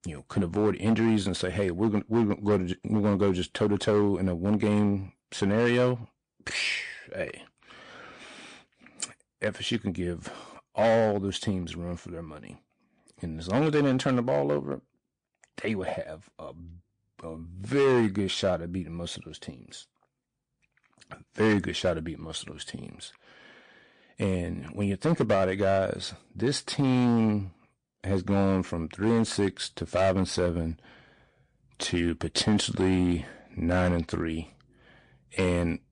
you know could avoid injuries and say hey we're gonna we're gonna go to we're gonna go just toe to toe in a one game scenario psh, hey fsu can give all those teams room for their money and as long as they didn't turn the ball over they would have a, a very good shot at beating most of those teams a very good shot to beat most of those teams. And when you think about it, guys, this team has gone from three and six to five and seven to potentially nine and three. And